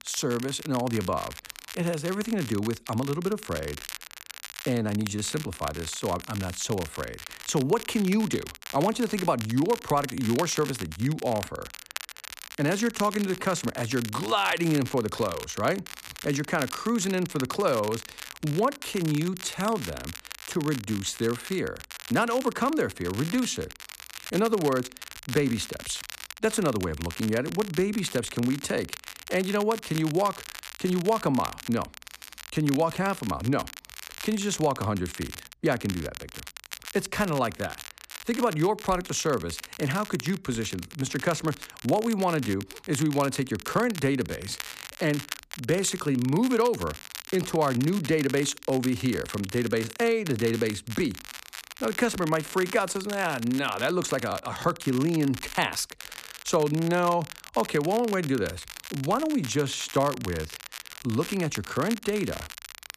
service, and all the above. It has everything to do with I'm a little bit afraid, and I need you to simplify this so I'm not so afraid. So, what can you do? I want you to think about your product, your service that you offer and as you're talking to the customer as you're gliding in for the clothes right as you're kind of cruising in for the clothes what can you tell them to reduce their fear not overcome their fear reduce it in other words baby steps that's another way of looking at it what baby steps can we take and you know what can you walk can you walk a mile no can you walk half a mile no can you just walk 100 feet yeah i can do that victor it's kind of like that Think about your product or service, and how could you position Mr. Customer? What we want to do is we want to take your current database and basically move it over into our new database over here, from Database A to Database B. Now, the customer might freak out, says, say, nah, no, that looks like a, a Herculean task." So, no, okay. Well, one way to do this: Why don't we just start with looking at your current data?